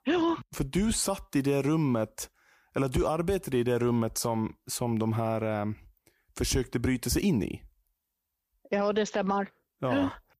Ja. För du satt i det rummet, eller du arbetade i det rummet som, som de här eh, försökte bryta sig in i. Ja, det stämmer. Ja. Ja.